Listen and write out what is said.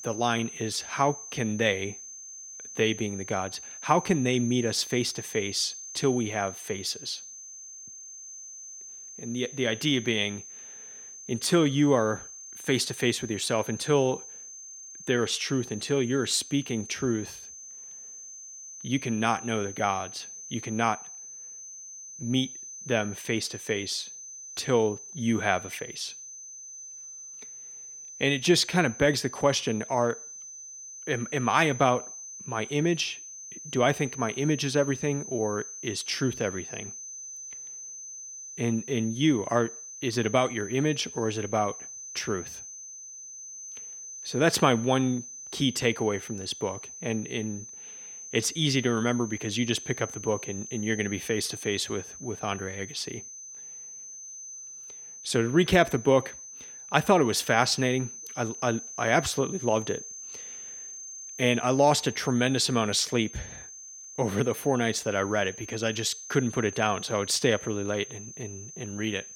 the line is: how can they, they being the gods, how can they meet us face to face till we have faces? And the, the idea being, until you are face to face with yourself, until there is truth until you're speaking truth you cannot know the gods you cannot meet them face to face till you have a face and it just kind of begs the question are am, am i about my image do i think my image is everything or is truth everything and in you are is it about your image or is it about truth so that's my one key takeaway from this book. And in it's easy to remember because you just pick up the book and, and you're going to be face to face with Andre Agassi. So to recap the book, I thought it was fascinating. I, I, I absolutely loved it. And I lost a tremendous amount of sleep over the four nights that I read it because I just couldn't put it down. So I would stay up really late and and, and read it.